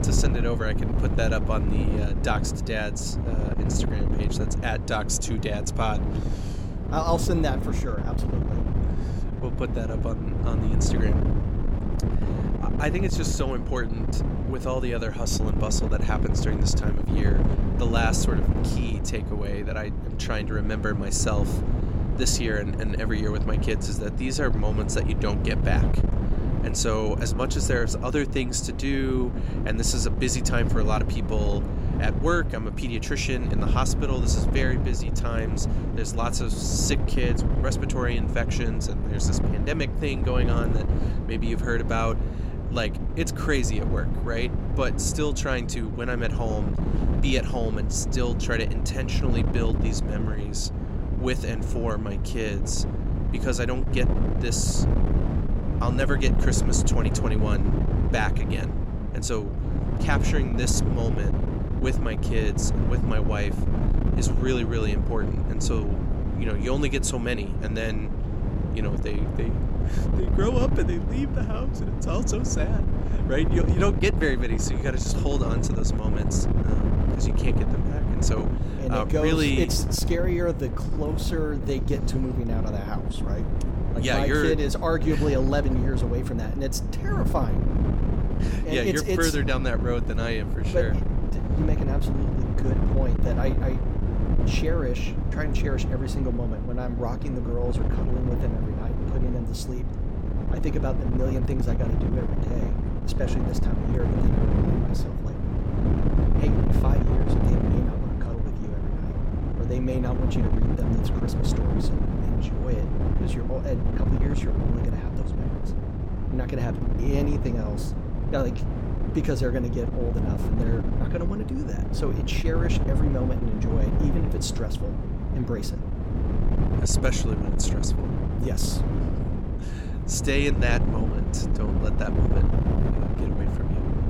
to send it over i can put that up on the uh, docs to dads uh, instagram page that's at docs to dads pod i'll send that for sure absolutely we'll put that up on, on the instagram i think it's just so important with all the other hustle and bustle that happens during this time of year the last sort of key takeaway that i am trying to remember myself this year and, and every year with my kids is that these are moments that you don't get back and so as much as there's other things to do, and this is a busy time for a lot of people at work, I'm a pediatrician in the hospital. This is very busy times. There's lots of sick kids with respiratory infections, and there's this pandemic thing going on that maybe you've heard about. Like, it's crazy at work, right? But still trying to, when I'm at home, be at home and still try to intentionally build these memories with and for my kids because I don't get this. I'll never get Christmas 2021 back again, and so capturing this moment with my kids and with my wife is really, really important. And so, you know, you only get so many, and then, you know, they they they grow up and they leave the house, and it's all so sad, right? You you don't get very many, so you got to just hold on to those moments because um, you can't get them back. And so, and it uh, goes, really it's scarier the closer they get to moving out of the house, right? Like, yeah, my kid is arguably 11 years away from that, and it's terrifying. And yeah, it's, you're it's, further down that road than I am for sure. But it, you make an absolutely good point that I, I cherish, try and cherish every single moment when I'm rocking the girls or cuddling with them every night, putting them to sleep. I think about the million things I got to do every day, especially this time of year. But then I remind myself, like, hey, in five years, they may not want to cuddle with you every night, or they may not want you to read them this Christmas story. So enjoy it. Because you're all, a couple years, you're only going to have those memories. You're not going to have anything else, yeah. You know, like because they're going to get old enough, and they're not going to want to do that. So, it cherish every moment and enjoy it, even if it's stressful. Embrace it, especially when it's stressful. Yes, stay in that moment. Don't let that moment uh, get away from you.